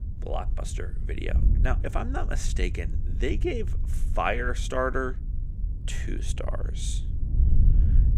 blockbuster video now if i'm not mistaken they gave firestarter two stars